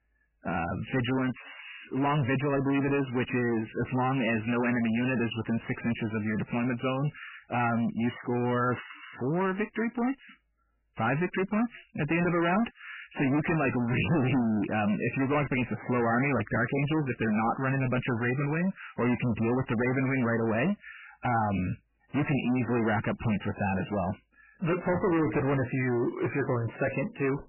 vigilance long vigil, I believe it is, which is as long as no enemy unit is within six inches of your deployment zone, um, you score four victory points. Five victory points at the end of a round, so you can like really, um, if you're going up against a slow army like Dark Angels, if they're not running a bunch of Raven Wing, or you can deal with the Raven Wing right away, um, you can easily rack up points with that as well. That's so. also a really good one if you if you're going second too.